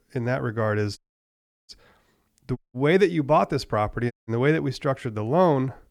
in that regard is the way that you bought this property and the way that we structured the loan,